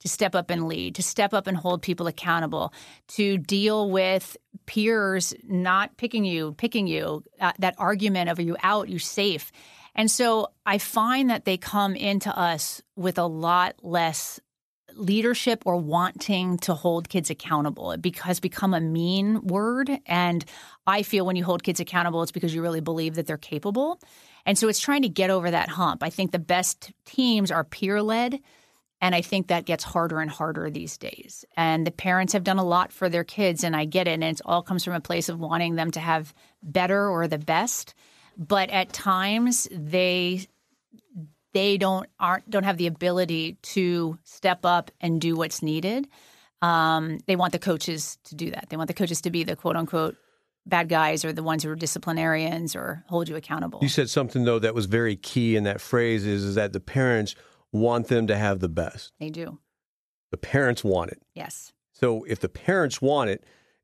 step up and lead, to step up and hold people accountable, to deal with peers not picking you, picking you, uh, that argument of are you out, are you safe. And so I find that they come into us with a lot less. Leadership or wanting to hold kids accountable it has become a mean word. And I feel when you hold kids accountable, it's because you really believe that they're capable. And so it's trying to get over that hump. I think the best teams are peer led. And I think that gets harder and harder these days. And the parents have done a lot for their kids. And I get it. And it all comes from a place of wanting them to have better or the best. But at times, they they don't aren't don't have the ability to step up and do what's needed. Um, they want the coaches to do that. They want the coaches to be the quote-unquote bad guys or the ones who are disciplinarians or hold you accountable. You said something though that was very key in that phrase is, is that the parents want them to have the best. They do. The parents want it. Yes. So if the parents want it,